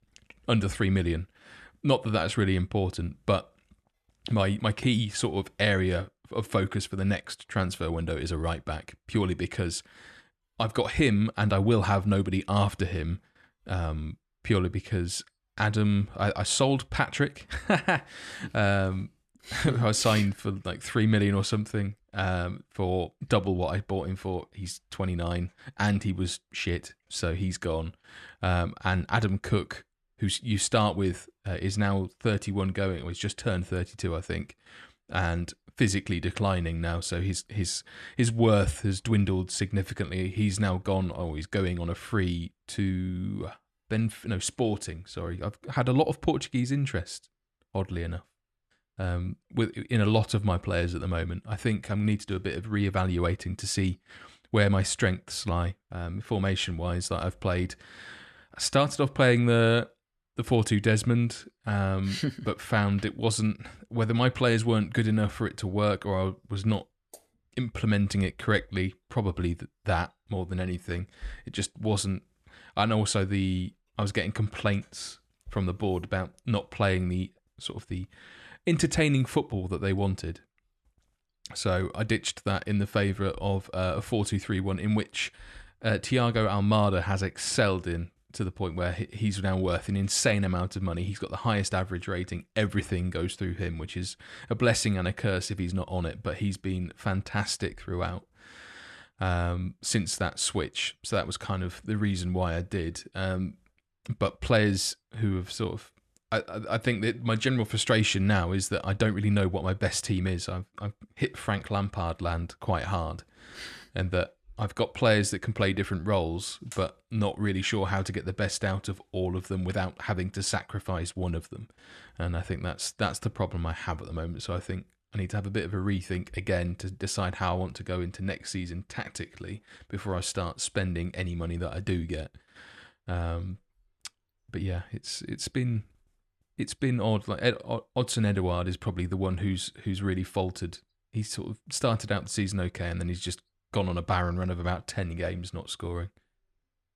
under 3 million not that that's really important but my my key sort of area of focus for the next transfer window is a right back purely because i've got him and i will have nobody after him um, Purely because Adam, I, I sold Patrick. um, I signed for like three million or something um, for double what I bought him for. He's 29 and he was shit, so he's gone. Um, and Adam Cook, who you start with, uh, is now 31 going. Or he's just turned 32, I think, and physically declining now. So his his his worth has dwindled significantly. He's now gone. Oh, he's going on a free to been no, sporting. Sorry, I've had a lot of Portuguese interest, oddly enough, um, with in a lot of my players at the moment. I think I need to do a bit of reevaluating to see where my strengths lie, um, formation wise. That like I've played, I started off playing the the four-two Desmond, um, but found it wasn't whether my players weren't good enough for it to work, or I was not implementing it correctly. Probably th- that more than anything, it just wasn't. And also the I was getting complaints from the board about not playing the sort of the entertaining football that they wanted, so I ditched that in the favour of uh, a four-two-three-one in which uh, Thiago Almada has excelled in to the point where he's now worth an insane amount of money. He's got the highest average rating. Everything goes through him, which is a blessing and a curse if he's not on it. But he's been fantastic throughout um since that switch. So that was kind of the reason why I did. Um but players who have sort of I, I think that my general frustration now is that I don't really know what my best team is. I've I've hit Frank Lampard land quite hard. And that I've got players that can play different roles but not really sure how to get the best out of all of them without having to sacrifice one of them. And I think that's that's the problem I have at the moment. So I think I need to have a bit of a rethink again to decide how I want to go into next season tactically before I start spending any money that I do get. Um but yeah, it's it's been it's been odd like Ed, Od- Odson edward is probably the one who's who's really faltered. He sort of started out the season okay and then he's just gone on a barren run of about 10 games not scoring.